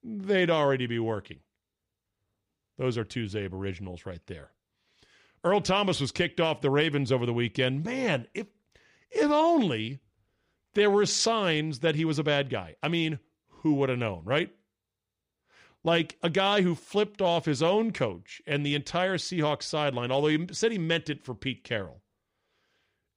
they'd already be working. Those are two Zabe originals right there. Earl Thomas was kicked off the Ravens over the weekend man if if only there were signs that he was a bad guy, I mean, who would have known right? like a guy who flipped off his own coach and the entire seahawks sideline although he said he meant it for pete carroll